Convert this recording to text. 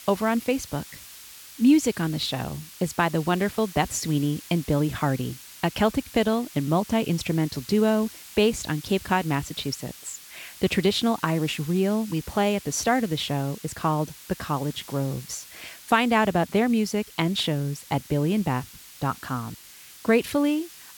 over on facebook music on the show is by the wonderful beth sweeney and billy hardy a celtic fiddle and multi-instrumental duo based on cape cod massachusetts the traditional irish reel we play at the start of the show is called the college groves find out about their music and shows at billyandbethcom. gratefully